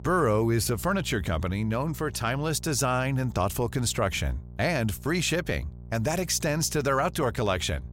Burrow is a furniture company known for timeless design and thoughtful construction and free shipping, and that extends to their outdoor collection.